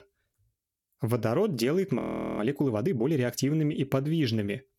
Водород делает молекулы воды более реактивными и подвижными,